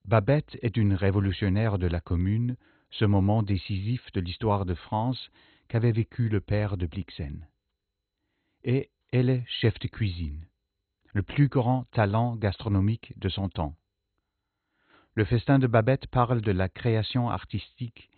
Babette est une révolutionnaire de la commune, ce moment décisif de l'histoire de France qu'avait vécu le père de Blixen. Et elle est chef de cuisine le plus grand talent gastronomique de son temps. Le festin de Babette parle de la création artistique